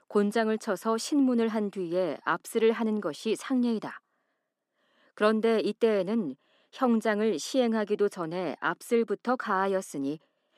곤장을 쳐서 신문을 한 뒤에 압슬을 하는 것이 상례이다. 그런데 이때에는 형장을 시행하기도 전에 압슬부터 가하였으니